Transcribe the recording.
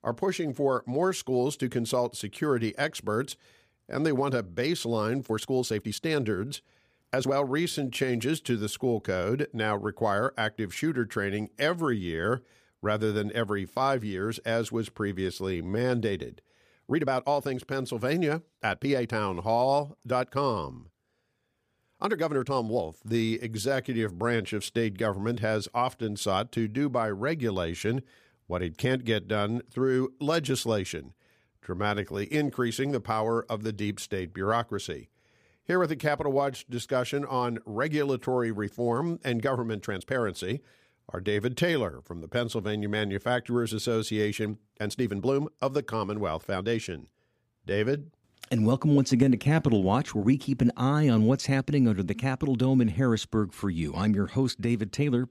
are pushing for more schools to consult security experts and they want a baseline for school safety standards. As well, recent changes to the school code now require active shooter training every year rather than every five years, as was previously mandated. Read about All Things Pennsylvania at patownhall.com. Under Governor Tom Wolf, the executive branch of state government has often sought to do by regulation. What it can't get done through legislation, dramatically increasing the power of the deep state bureaucracy. Here with the Capital Watch discussion on regulatory reform and government transparency are David Taylor from the Pennsylvania Manufacturers Association and Stephen Bloom of the Commonwealth Foundation. David. And welcome once again to Capital Watch, where we keep an eye on what's happening under the Capitol Dome in Harrisburg for you. I'm your host, David Taylor,